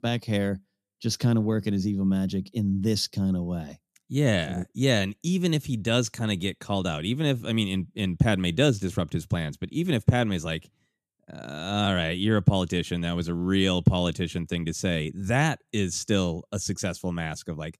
back hair just kind of work at his evil magic in this kind of way. Yeah. Yeah. And even if he does kind of get called out, even if, I mean, in, in Padme does disrupt his plans, but even if Padme is like, uh, all right, you're a politician. That was a real politician thing to say. That is still a successful mask of like,